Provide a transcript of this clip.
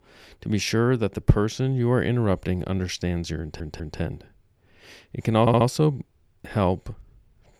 to be sure that the person you are interrupting understands your intent. It can also help